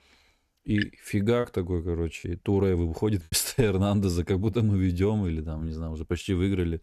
И фигак такой, короче, и Туре выходит вместо Эрнандеза, как будто мы ведем, или там, не знаю, уже почти выиграли.